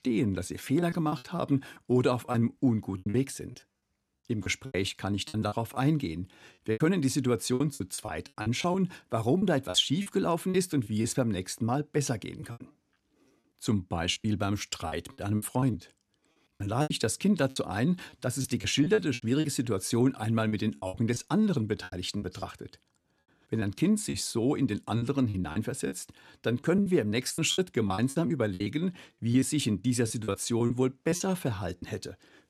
dass sie Fehler gemacht haben oder auf einem unguten Weg sind. Im Gespräch kann ich dann darauf eingehen. Wir können die Situation zu zweit anschauen, warum da etwas schiefgelaufen ist und wie es beim nächsten Mal besser gehen kann. Zum Beispiel beim Streit mit einem Freund. Dann lade ich das Kind dazu ein, dass es die geschilderte schwierige Situation einmal mit den Augen des anderen Beteiligten betrachtet. Wenn ein Kind sich so in den anderen hineinversetzt, dann können wir im nächsten Schritt gemeinsam überlegen, wie es sich in dieser Situation wohl besser verhalten hätte,